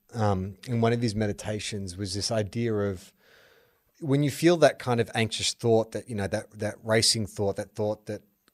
um, in one of these meditations was this idea of when you feel that kind of anxious thought that, you know, that, that racing thought, that thought that